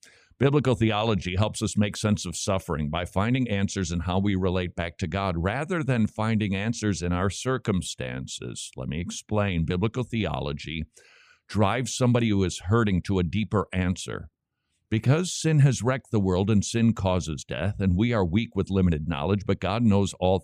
Biblical theology helps us make sense of suffering by finding answers in how we relate back to God rather than finding answers in our circumstances. Let me explain. Biblical theology drives somebody who is hurting to a deeper answer. Because sin has wrecked the world and sin causes death, and we are weak with limited knowledge, but God knows all